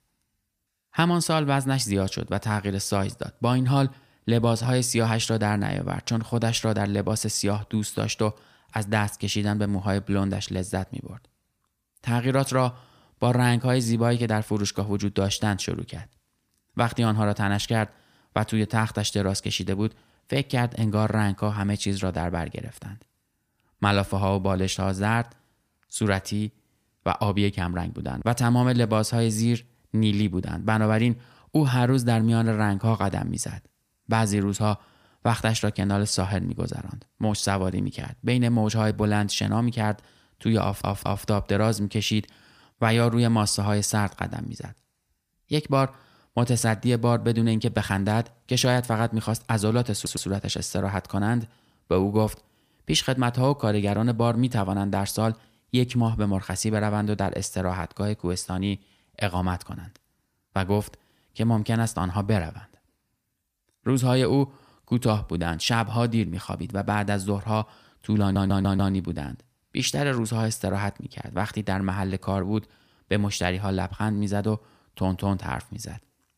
همان سال وزنش زیاد شد و تغییر سایز داد با این حال لباسهای سیاهش را در نیاورد چون خودش را در لباس سیاه دوست داشت و از دست کشیدن به موهای بلوندش لذت می برد. تغییرات را با رنگهای زیبایی که در فروشگاه وجود داشتند شروع کرد وقتی آنها را تنش کرد و توی تختش دراز کشیده بود فکر کرد انگار رنگها همه چیز را در بر گرفتند ملافه ها و بالش ها زرد، صورتی و آبی کمرنگ بودند و تمام لباس های زیر نیلی بودند. بنابراین او هر روز در میان رنگ ها قدم میزد. بعضی روزها وقتش را کنال ساحل می گذارند. موج سواری می کرد. بین موج های بلند شنا می کرد، توی آفتاب دراز می کشید و یا روی ماسه های سرد قدم میزد. یک بار متصدی بار بدون اینکه بخندد که شاید فقط میخواست عضلات صورتش استراحت کنند به او گفت پیش خدمت ها و کارگران بار می توانند در سال یک ماه به مرخصی بروند و در استراحتگاه کوهستانی اقامت کنند و گفت که ممکن است آنها بروند. روزهای او کوتاه بودند، شبها دیر می و بعد از ظهرها طولانی بودند. بیشتر روزها استراحت میکرد وقتی در محل کار بود به مشتری ها لبخند میزد و تون حرف می زد.